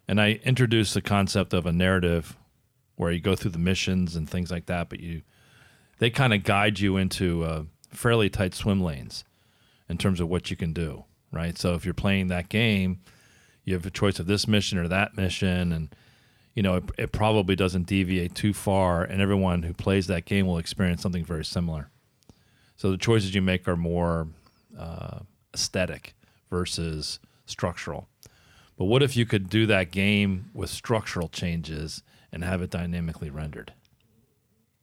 and i introduced the concept of a narrative where you go through the missions and things like that but you they kind of guide you into uh, fairly tight swim lanes in terms of what you can do right so if you're playing that game you have a choice of this mission or that mission and you know, it, it probably doesn't deviate too far, and everyone who plays that game will experience something very similar. So the choices you make are more uh aesthetic versus structural. But what if you could do that game with structural changes and have it dynamically rendered?